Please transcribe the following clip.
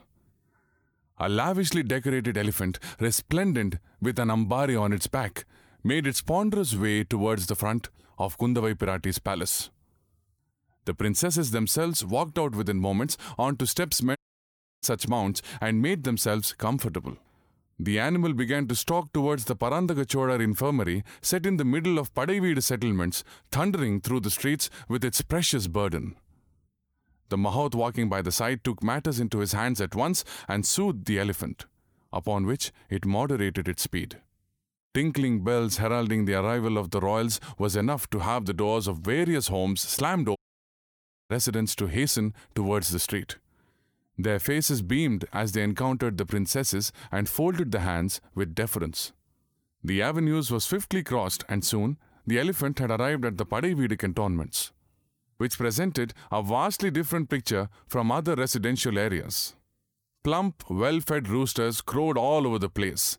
a lavishly decorated elephant, resplendent with an ambari on its back, made its ponderous way towards the front of kundavai pirati's palace. The princesses themselves walked out within moments onto steps meant such mounts and made themselves comfortable. The animal began to stalk towards the Parandagachora infirmary, set in the middle of Padayvid settlements, thundering through the streets with its precious burden. The mahout walking by the side took matters into his hands at once and soothed the elephant, upon which it moderated its speed. Tinkling bells heralding the arrival of the royals was enough to have the doors of various homes slammed open residents to hasten towards the street. Their faces beamed as they encountered the princesses and folded the hands with deference. The avenues were swiftly crossed, and soon the elephant had arrived at the Padividi cantonments, which presented a vastly different picture from other residential areas. Plump, well fed roosters crowed all over the place,